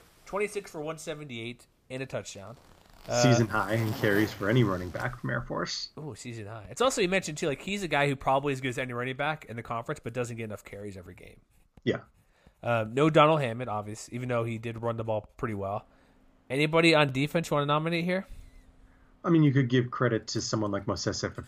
26 for 178 in a touchdown. Uh, season high in carries for any running back from Air Force. Oh, season high. It's also, you mentioned too, like he's a guy who probably is good as any running back in the conference, but doesn't get enough carries every game. Yeah. Uh, no donald hammond obviously, even though he did run the ball pretty well anybody on defense you want to nominate here i mean you could give credit to someone like moses